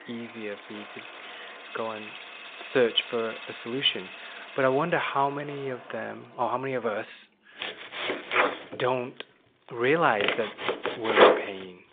easier for you to go and search for a solution. But I wonder how many of them or how many of us don't realize that we're in pain.